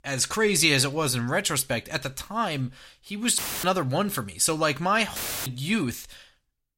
as crazy as it was in retrospect at the time he was just another one for me so like my whole youth